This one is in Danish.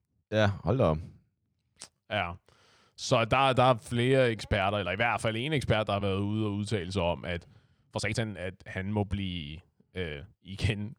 Ja, hold da Ja. Så der, der er flere eksperter, eller i hvert fald en ekspert, der har været ude og udtale sig om, at for satan, at han må blive øh